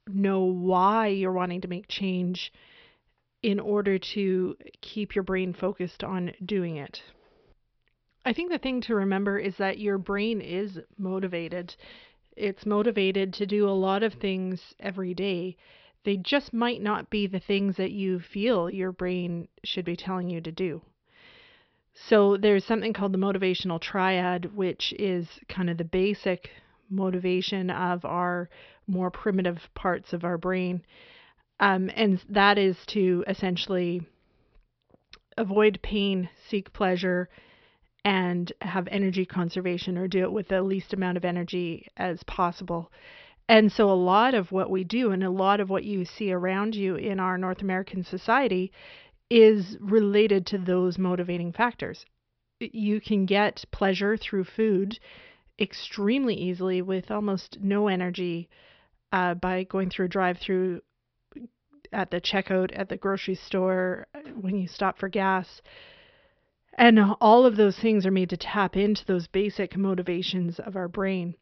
know why you're wanting to make change in order to keep your brain focused on doing it. I think the thing to remember is that your brain is motivated. It's motivated to do a lot of things every day. They just might not be the things that you feel your brain should be telling you to do. So, there's something called the motivational triad, which is kind of the basic motivation of our more primitive parts of our brain. Um, and that is to essentially avoid pain, seek pleasure, and have energy conservation or do it with the least amount of energy as possible. And so, a lot of what we do, and a lot of what you see around you in our North American society, is related to those motivating factors. You can get pleasure through food extremely easily with almost no energy uh, by going through a drive through at the checkout, at the grocery store, when you stop for gas. And all of those things are made to tap into those basic motivations of our brain.